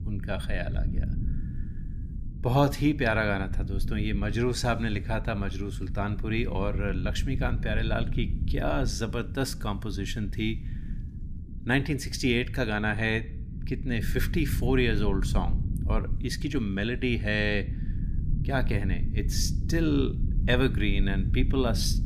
उनका ख्याल आ गया बहुत ही प्यारा गाना था दोस्तों ये मजरू साहब ने लिखा था मजरू सुल्तानपुरी और लक्ष्मीकांत प्यारेलाल की क्या जबरदस्त कंपोजिशन थी 1968 का गाना है कितने 54 इयर्स ओल्ड सॉन्ग और इसकी जो मेलोडी है क्या कहने it's still evergreen and people are